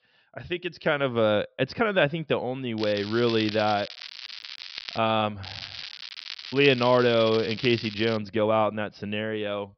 I think it's kind of a it's kind of I think the only way really that um Leonardo and Casey Jones go out in that scenario,